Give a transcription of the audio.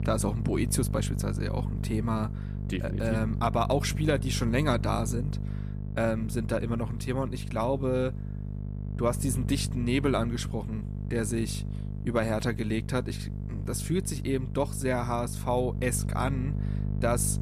Da ist auch ein Boetius beispielsweise ja auch ein Thema. Ähm, aber auch Spieler, die schon länger da sind, ähm, sind da immer noch ein Thema. Und ich glaube, du hast diesen dichten Nebel angesprochen, der sich über Hertha gelegt hat. Ich, das fühlt sich eben doch sehr HSV-esk an, dass